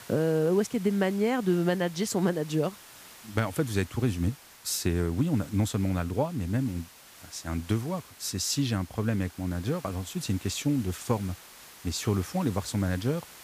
ou est-ce qu'il y a des manières de manager son manager ben, en fait vous avez tout résumé c'est euh, oui on a, non seulement on a le droit mais même enfin c'est un devoir c'est si j'ai un problème avec mon manager alors ensuite c'est une question de forme mais sur le fond aller voir son manager